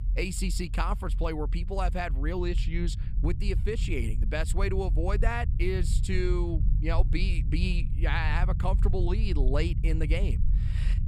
ACC conference play where people have had real issues with the officiating. The best way to avoid that is to, you know, be, be, have a comfortable lead late in the game.